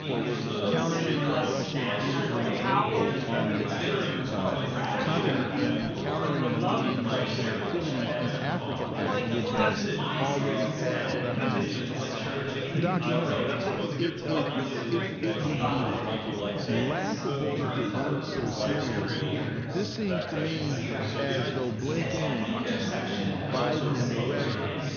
countering Russian influence" end quote on the uh, continent and the Countering malign Russian Activities in Africa Act, which has already passed the House. Dr. Horn, it it it it would be laughable if it weren't so serious. This seems to me as though Blinken and and and Biden and the rest